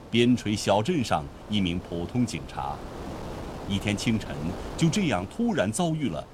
边陲小镇上一名普通警察，一天清晨就这样突然遭遇